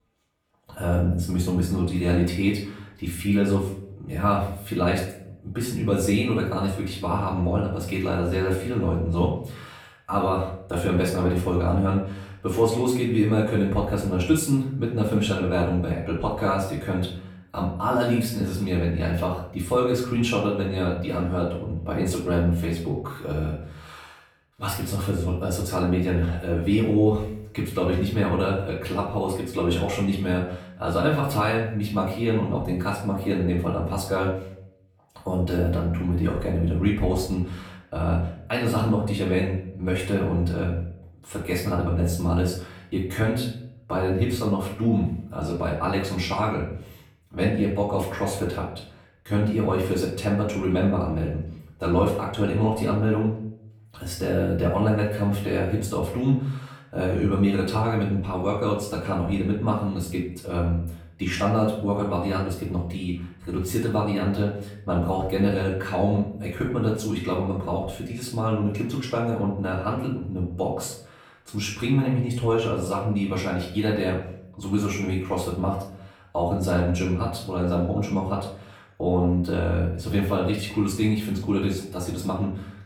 ähm, ist nämlich so ein bisschen so die Realität, die viele so ja vielleicht ein bisschen übersehen oder gar nicht wirklich wahrhaben wollen, aber es geht leider sehr sehr vielen Leuten so. Aber dafür am besten aber die Folge anhören. Bevor es losgeht, wie immer, können den Podcast unterstützen mit einer 5-Steiner-Bewertung bei Apple Podcast. Ihr könnt am allerliebsten ist es mir, wenn ihr einfach die Folge screenshottet, wenn ihr die anhört und bei Instagram, Facebook, äh, was gibt's noch für so, äh, soziale Medien? Äh, Vero gibt es glaube ich nicht mehr, oder? Äh, Clubhouse gibt es glaube ich auch schon nicht mehr. Also einfach teilen, mich markieren und auch den Gast markieren, in dem Fall dann Pascal. Und äh, dann tun wir die auch gerne wieder reposten. Äh, eine Sache noch, die ich erwähnen möchte und äh, vergessen hatte beim letzten Mal ist, ihr könnt bei den Hipstern of Doom, also bei Alex und Schagel, wenn ihr Bock auf CrossFit habt, könnt ihr euch für September to Remember anmelden. Da läuft aktuell immer noch die Anmeldung. Das ist der, der Online-Wettkampf der Hipster of Doom. Äh, über mehrere Tage mit ein paar Workouts, da kann auch jeder mitmachen. Es gibt ähm, die Standard-Workout-Variante, es gibt noch die reduzierte Variante. Man braucht generell kaum Equipment dazu. Ich glaube, man braucht für dieses Mal nur eine Klimmzugstange und eine Handel und eine Box. Zum Springen, wenn ich mich nicht täusche. Also Sachen, die wahrscheinlich jeder, der sowieso schon irgendwie CrossFit macht, auch in seinem Gym hat oder in seinem Home-Gym auch hat und äh, ist auf jeden Fall ein richtig cooles Ding. Ich finde es cool, dass sie das machen,